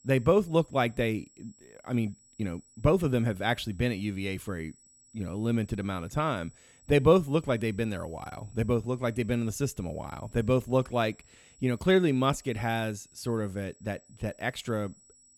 they both look like they i mean you know both of them have actually been at uva for a you know a limited amount of time they both look like they've been there a while they both look like they've been in the system a while they both look like you know clearly musket has sort of a, that that extra